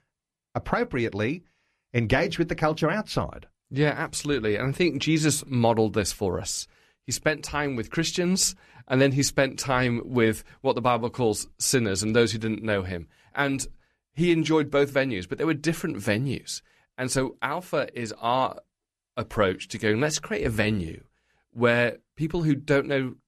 appropriately engage with the culture outside. Yeah, absolutely. And I think Jesus modeled this for us. He spent time with Christians and then he spent time with what the Bible calls sinners and those who didn't know him. And he enjoyed both venues, but they were different venues. And so, Alpha is our approach to going, let's create a venue where people who don't know